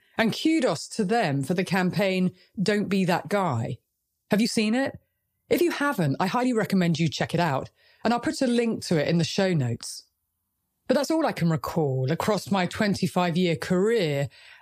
And kudos to them for the campaign, Don't Be That Guy. Have you seen it? If you haven't, I highly recommend you check it out, and I'll put a link to it in the show notes. But that's all I can recall across my 25-year career,